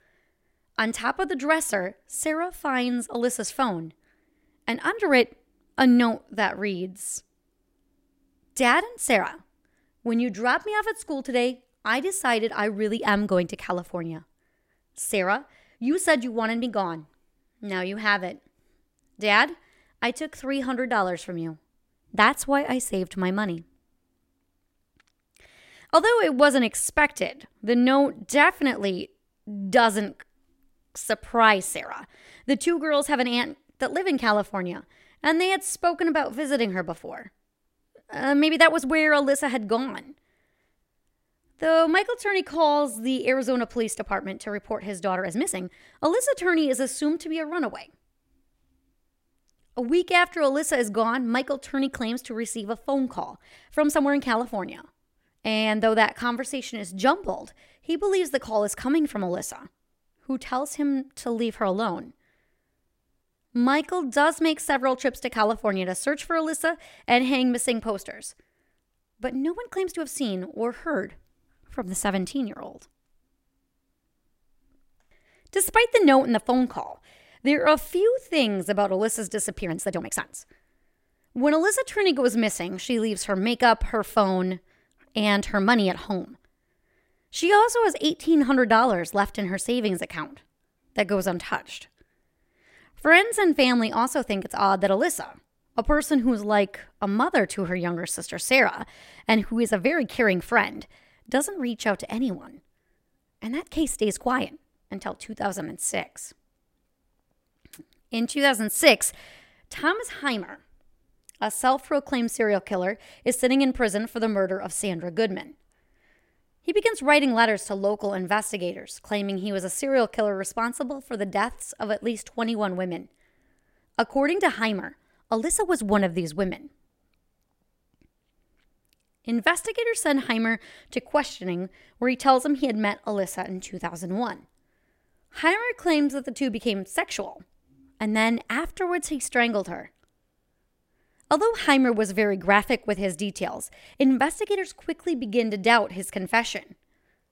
On top of the dresser, Sarah finds Alyssa's phone, and under it, a note that reads Dad and Sarah, when you dropped me off at school today, I decided I really am going to California. Sarah, you said you wanted me gone. Now you have it. Dad, I took $300 from you. That's why I saved my money. Although it wasn't expected, the note definitely doesn't surprise Sarah. The two girls have an aunt that live in California, and they had spoken about visiting her before. Uh, maybe that was where Alyssa had gone. Though Michael Turney calls the Arizona Police Department to report his daughter as missing, Alyssa Turney is assumed to be a runaway. A week after Alyssa is gone, Michael Turney claims to receive a phone call from somewhere in California. And though that conversation is jumbled, he believes the call is coming from Alyssa, who tells him to leave her alone. Michael does make several trips to California to search for Alyssa and hang missing posters. But no one claims to have seen or heard from the seventeen year old. Despite the note and the phone call, there are a few things about Alyssa's disappearance that don't make sense. When Alyssa Trinity goes missing, she leaves her makeup, her phone and her money at home she also has eighteen hundred dollars left in her savings account that goes untouched friends and family also think it's odd that alyssa a person who's like a mother to her younger sister sarah and who is a very caring friend doesn't reach out to anyone and that case stays quiet until two thousand six in two thousand six thomas heimer a self proclaimed serial killer is sitting in prison for the murder of sandra goodman he begins writing letters to local investigators claiming he was a serial killer responsible for the deaths of at least twenty one women according to heimer alyssa was one of these women investigators send heimer to questioning where he tells them he had met alyssa in two thousand one heimer claims that the two became sexual and then afterwards he strangled her. Although Hymer was very graphic with his details, investigators quickly begin to doubt his confession.